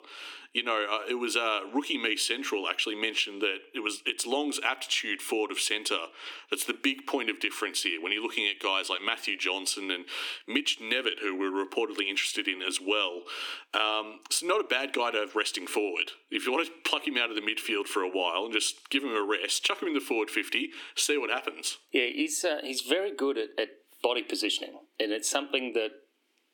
you know uh, it was uh, rookie me central actually mentioned that it was it's long's aptitude forward of centre that's the big point of difference here when you're looking at guys like Matthew Johnson and Mitch Nevitt, who we're reportedly interested in as well. Um, so not a bad guy to have resting forward. If you want to pluck him out of the midfield for a while and just give him a rest, chuck him in the forward 50, see what happens. Yeah, he's, uh, he's very good at, at body positioning, and it's something that